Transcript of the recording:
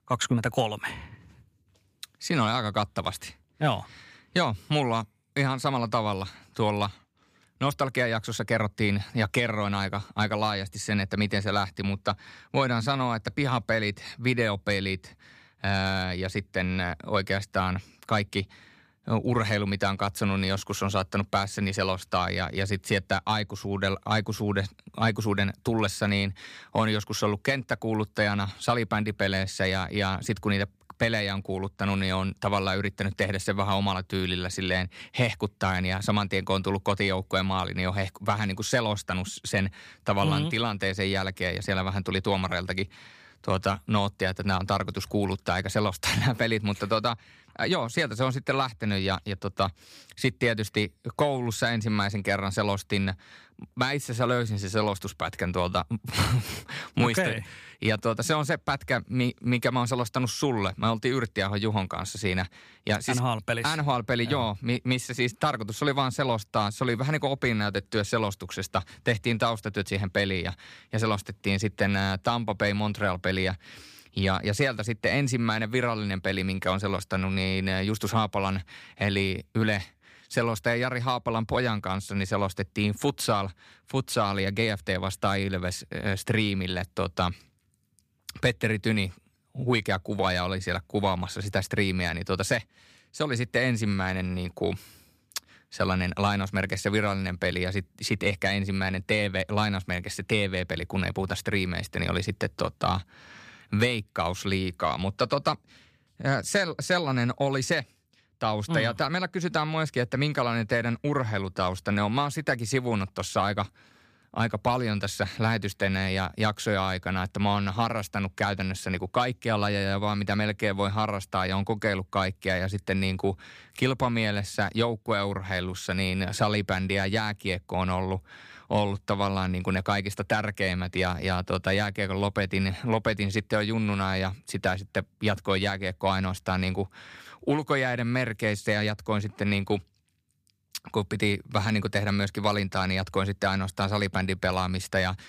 23. Siinä oli aika kattavasti. Joo. Joo, mulla ihan samalla tavalla tuolla nostalgia kerrottiin ja kerroin aika, aika, laajasti sen, että miten se lähti, mutta voidaan sanoa, että pihapelit, videopelit ää, ja sitten oikeastaan kaikki urheilu, mitä on katsonut, niin joskus on saattanut päässä niin selostaa. Ja, ja sitten sieltä aikuisuuden, aikuisuuden, aikuisuuden, tullessa, niin on joskus ollut kenttäkuuluttajana salibändipeleissä ja, ja sitten kun niitä pelejä on kuuluttanut, niin on tavallaan yrittänyt tehdä sen vähän omalla tyylillä silleen hehkuttaen ja saman tien kun on tullut kotijoukkojen maali, niin on vähän niin kuin selostanut sen tavallaan mm-hmm. tilanteeseen jälkeen ja siellä vähän tuli tuomareiltakin tuota noottia, että nämä on tarkoitus kuuluttaa eikä selostaa nämä pelit, mutta tuota. Äh, joo, sieltä se on sitten lähtenyt ja, ja tota, sitten tietysti koulussa ensimmäisen kerran selostin. Mä itse asiassa löysin se selostuspätkän tuolta Muistin. Okay. Ja tuota, se on se pätkä, mi- mikä mä oon selostanut sulle. Mä oltiin Yrtti Juhon kanssa siinä. Ja siis, NHL-peli. NHL-peli, joo. joo, missä siis tarkoitus oli vaan selostaa. Se oli vähän niin kuin opinnäytettyä selostuksesta. Tehtiin taustatyöt siihen peliin ja, ja selostettiin sitten äh, Tampa Bay Montreal-peliä. Ja, ja sieltä sitten ensimmäinen virallinen peli, minkä on selostanut, niin Justus Haapalan, eli Yle-selostaja Jari Haapalan pojan kanssa, niin selostettiin Futsal, Futsal ja GFT vastaan Ilves striimille tuota, Petteri Tyni, huikea kuvaaja, oli siellä kuvaamassa sitä striimeä, niin tuota, se, se oli sitten ensimmäinen niin kuin sellainen lainausmerkissä virallinen peli. Ja sitten sit ehkä ensimmäinen TV, lainausmerkissä TV-peli, kun ei puhuta striimeistä, niin oli sitten... Tuota, veikkaus liikaa. mutta tota, se, sellainen oli se tausta. Mm. Ja meillä kysytään myöskin, että minkälainen teidän urheilutausta ne on. Mä oon sitäkin sivunut tuossa aika, aika paljon tässä lähetysten ja jaksojen aikana, että mä oon harrastanut käytännössä niin kuin ja vaan mitä melkein voi harrastaa ja on kokeillut kaikkea ja sitten niin kuin kilpamielessä joukkueurheilussa niin salibändi ja jääkiekko on ollut, ollut tavallaan niin kuin ne kaikista tärkeimmät ja, ja tuota, jääkiekko lopetin, lopetin, sitten jo junnuna ja sitä sitten jatkoin jääkiekko ainoastaan niin kuin ulkojääden merkeissä ja jatkoin sitten niin kuin kun piti vähän niin kuin tehdä myöskin valintaa, niin jatkoin sitten ainoastaan salibändin pelaamista. Ja